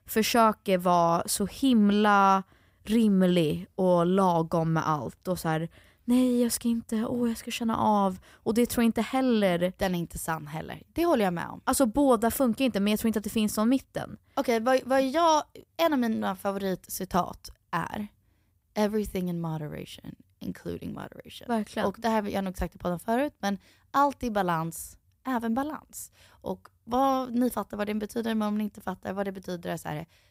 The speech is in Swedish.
försöker vara så himla rimlig och lagom med allt och så här, nej jag ska inte, åh oh, jag ska känna av, och det tror jag inte heller Den är inte sann heller, det håller jag med om. Alltså båda funkar inte, men jag tror inte att det finns någon mitten. Okej, okay, vad, vad jag, en av mina favoritcitat är, “Everything in moderation, including moderation” Verkligen. Och det här har jag nog sagt i podden förut, men allt i balans även balans. Och vad ni fattar vad det betyder, men om ni inte fattar vad det betyder, så är det.